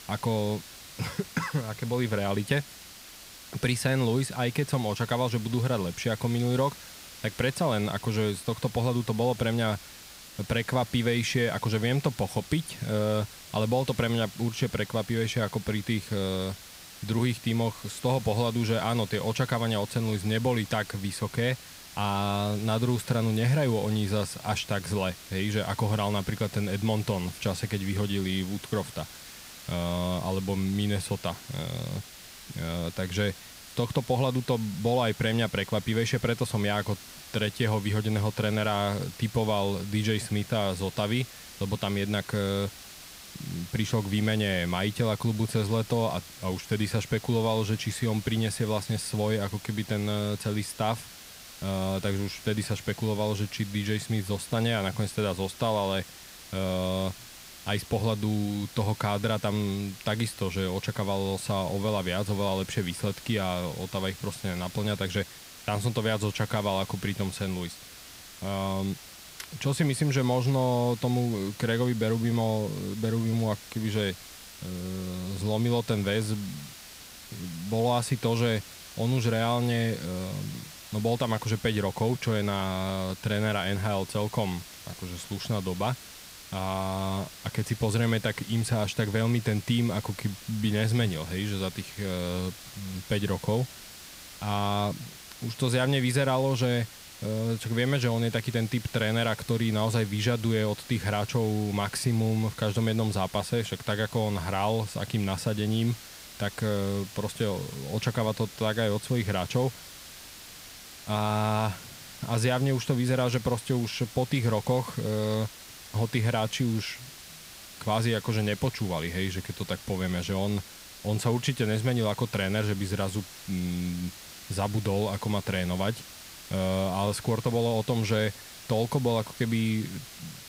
ako aké boli v realite. Pri St. Louis, aj keď som očakával, že budú hrať lepšie ako minulý rok, tak predsa len, akože z tohto pohľadu to bolo pre mňa prekvapivejšie, akože viem to pochopiť, ale bolo to pre mňa určite prekvapivejšie ako pri tých druhých tímoch z toho pohľadu, že áno, tie očakávania od neboli tak vysoké a na druhú stranu nehrajú oni zas až tak zle, hej, že ako hral napríklad ten Edmonton v čase, keď vyhodili Woodcrofta alebo Minnesota. Takže z tohto pohľadu to bolo aj pre mňa prekvapivejšie, preto som ja ako tretieho vyhodeného trenera typoval DJ Smitha z Otavy, lebo tam jednak prišiel k výmene majiteľa klubu cez leto a, a už vtedy sa špekulovalo, že či si on prinesie vlastne svoj ako keby ten celý stav. Uh, takže už vtedy sa špekulovalo, že či DJ Smith zostane a nakoniec teda zostal, ale uh, aj z pohľadu toho kádra tam takisto, že očakávalo sa oveľa viac, oveľa lepšie výsledky a Otava ich proste nenaplňa, takže tam som to viac očakával ako pri tom St. Louis. čo si myslím, že možno tomu Craigovi Berubimu, Berubimu že zlomilo ten väz, bolo asi to, že on už reálne, no bol tam akože 5 rokov, čo je na trénera NHL celkom akože slušná doba. A, a, keď si pozrieme, tak im sa až tak veľmi ten tým ako keby nezmenil, hej, že za tých 5 rokov. A už to zjavne vyzeralo, že čak vieme, že on je taký ten typ trénera, ktorý naozaj vyžaduje od tých hráčov maximum v každom jednom zápase, však tak ako on hral, s akým nasadením, tak proste očakáva to tak aj od svojich hráčov. A, a zjavne už to vyzerá, že proste už po tých rokoch e, ho tí hráči už kvázi akože nepočúvali, hej, že keď to tak povieme, že on, on sa určite nezmenil ako tréner, že by zrazu... Mm, zabudol, ako ma trénovať, uh, ale skôr to bolo o tom, že toľko bol ako keby